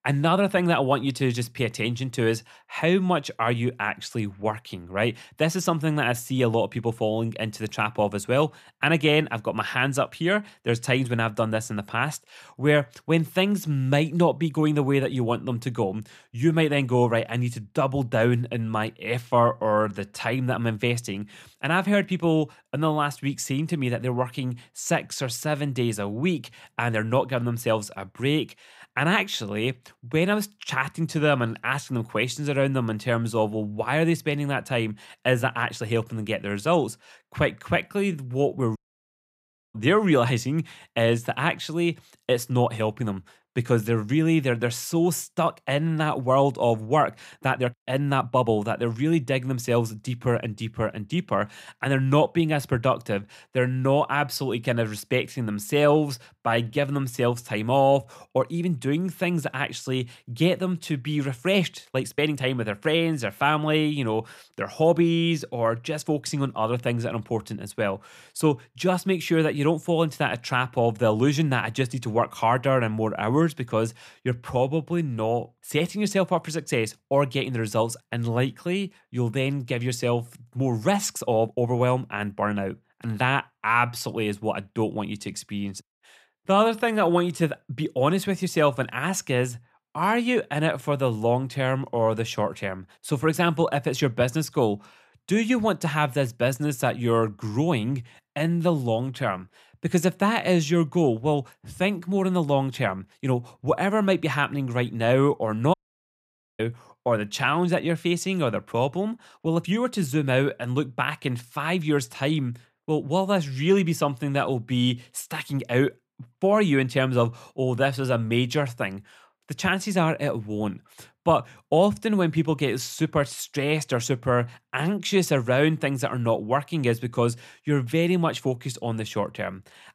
Another thing that I want you to just pay attention to is how much are you actually working, right? This is something that I see a lot of people falling into the trap of as well. And again, I've got my hands up here. There's times when I've done this in the past where when things might not be going the way that you want them to go, you might then go, right, I need to double down in my effort or the time that I'm investing. And I've heard people in the last week saying to me that they're working six or seven days a week and they're not giving themselves a break. And actually, when I was chatting to them and asking them questions around them in terms of well why are they spending that time is that actually helping them get the results quite quickly what we're realizing they're realizing is that actually it's not helping them because they're really they're they're so stuck in that world of work that they're. In that bubble, that they're really digging themselves deeper and deeper and deeper, and they're not being as productive. They're not absolutely kind of respecting themselves by giving themselves time off, or even doing things that actually get them to be refreshed, like spending time with their friends, their family, you know, their hobbies, or just focusing on other things that are important as well. So just make sure that you don't fall into that trap of the illusion that I just need to work harder and more hours because you're probably not. Setting yourself up for success or getting the results, and likely you'll then give yourself more risks of overwhelm and burnout. And that absolutely is what I don't want you to experience. The other thing I want you to be honest with yourself and ask is are you in it for the long term or the short term? So, for example, if it's your business goal, do you want to have this business that you're growing in the long term? Because if that is your goal, well, think more in the long term. You know, whatever might be happening right now or not now, or the challenge that you're facing, or the problem. Well, if you were to zoom out and look back in five years' time, well, will this really be something that will be stacking out for you in terms of, oh, this is a major thing? The chances are it won't. But often, when people get super stressed or super anxious around things that are not working, is because you're very much focused on the short term.